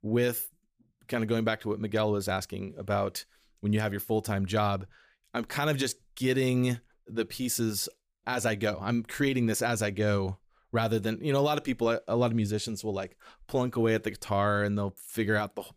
with kind of going back to what Miguel was asking about when you have your full-time job, I'm kind of just getting the pieces as I go, I'm creating this as I go rather than, you know, a lot of people, a lot of musicians will like plunk away at the guitar and they'll figure out the,